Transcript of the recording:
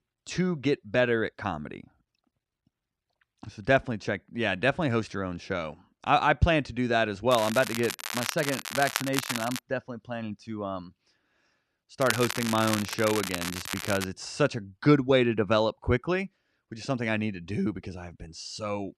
to get better at comedy so definitely check yeah definitely host your own show I plan to do that as well. I'm about to get my second vaccination. I'm definitely planning to um, start hosting my own show again just because it's such a good way to develop quickly, which is something I need to do because I've been so